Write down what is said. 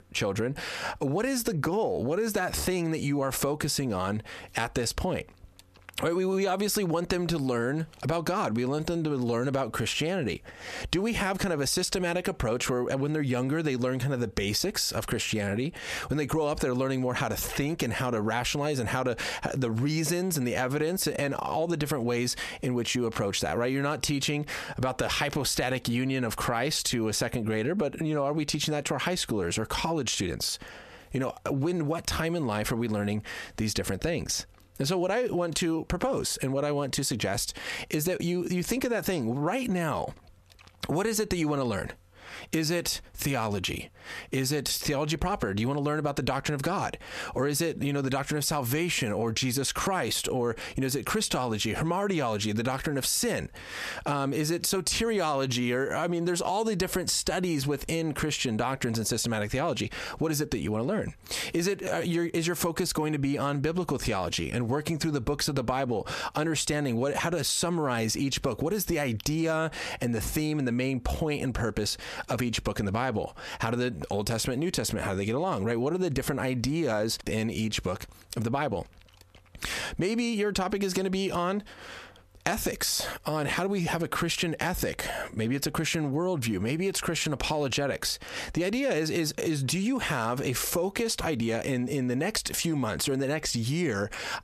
children what is the goal what is that thing that you are focusing on at this point all right we, we obviously want them to learn about god we want them to learn about christianity do we have kind of a systematic approach where when they're younger they learn kind of the basics of Christianity, when they grow up they're learning more how to think and how to rationalize and how to the reasons and the evidence and all the different ways in which you approach that, right? You're not teaching about the hypostatic union of Christ to a second grader, but you know, are we teaching that to our high schoolers or college students? You know, when what time in life are we learning these different things? And so what I want to propose and what I want to suggest is that you you think of that thing right now. What is it that you want to learn? Is it theology? Is it theology proper? Do you want to learn about the doctrine of God? Or is it, you know, the doctrine of salvation or Jesus Christ? Or, you know, is it Christology, Hermardiology, the doctrine of sin? Um, is it soteriology, or I mean, there's all the different studies within Christian doctrines and systematic theology. What is it that you want to learn? Is it uh, your is your focus going to be on biblical theology and working through the books of the Bible, understanding what, how to summarize each book? What is the idea and the theme and the main point and purpose of each book in the Bible? How do the Old Testament, New Testament, how do they get along? Right? What are the different ideas in each book of the Bible? Maybe your topic is going to be on Ethics on how do we have a Christian ethic? Maybe it's a Christian worldview, maybe it's Christian apologetics. The idea is is, is do you have a focused idea in, in the next few months or in the next year?